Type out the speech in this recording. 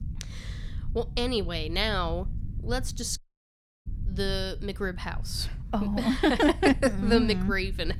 anyway, now let's discuss the McRib House, oh. the McRaven